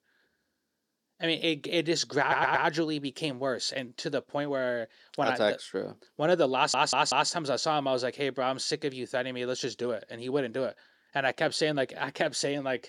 I mean, it, it just gradually became worse, and to the point where when That's I extra. one of the last times I saw him, I was like, "Hey, bro, I'm sick of you threatening me. Let's just do it." And he wouldn't do it, and I kept saying like I kept saying like